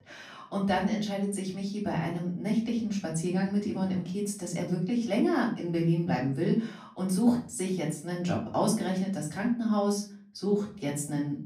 Und dann entscheidet sich Michi bei einem nächtlichen Spaziergang mit Yvonne im Kiez, dass er wirklich länger in Berlin bleiben will und sucht sich jetzt einen Job. Ausgerechnet das Krankenhaus sucht jetzt einen